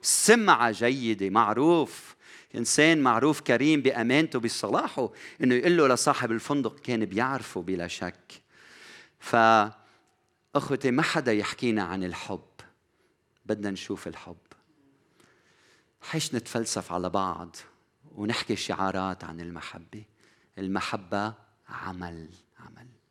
سمعة جيدة معروف إنسان معروف كريم بأمانته بصلاحه أنه يقول لصاحب الفندق كان بيعرفه بلا شك فأخوتي ما حدا يحكينا عن الحب بدنا نشوف الحب حيش نتفلسف على بعض ونحكي شعارات عن المحبة المحبة عمل عمل